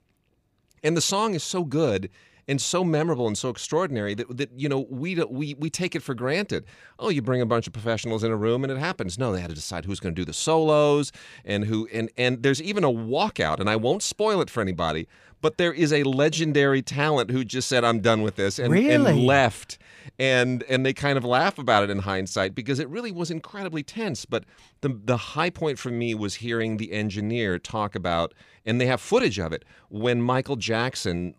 And the song is so good and so memorable and so extraordinary that, that you know we, don't, we, we take it for granted oh you bring a bunch of professionals in a room and it happens no they had to decide who's going to do the solos and who and, and there's even a walkout and i won't spoil it for anybody but there is a legendary talent who just said, I'm done with this and, really? and left. And, and they kind of laugh about it in hindsight because it really was incredibly tense. But the, the high point for me was hearing the engineer talk about, and they have footage of it, when Michael Jackson